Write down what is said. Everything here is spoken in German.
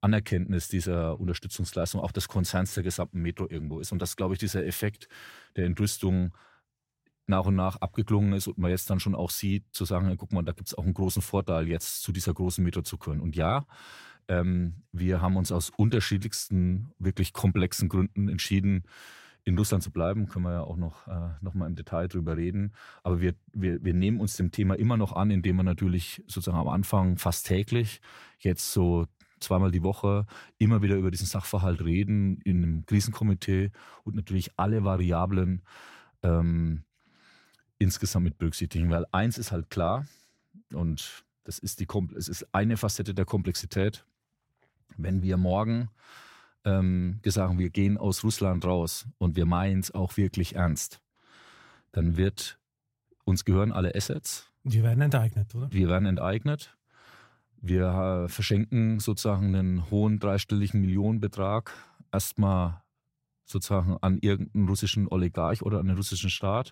Anerkenntnis dieser Unterstützungsleistung auch des Konzerns der gesamten Metro irgendwo ist und das glaube ich dieser Effekt der Entrüstung nach und nach abgeklungen ist und man jetzt dann schon auch sieht zu sagen hey, guck mal da gibt es auch einen großen vorteil jetzt zu dieser großen meter zu können und ja ähm, wir haben uns aus unterschiedlichsten wirklich komplexen gründen entschieden in russland zu bleiben können wir ja auch noch äh, noch mal im detail drüber reden aber wir, wir wir nehmen uns dem thema immer noch an indem wir natürlich sozusagen am anfang fast täglich jetzt so zweimal die woche immer wieder über diesen sachverhalt reden in einem krisenkomitee und natürlich alle variablen ähm, insgesamt mit berücksichtigen, weil eins ist halt klar und das ist die Kompl- es ist eine Facette der Komplexität, wenn wir morgen ähm, sagen, wir gehen aus Russland raus und wir es auch wirklich ernst, dann wird uns gehören alle Assets? Die werden enteignet, oder? Wir werden enteignet. Wir verschenken sozusagen einen hohen dreistelligen Millionenbetrag erstmal sozusagen an irgendeinen russischen Oligarch oder an den russischen Staat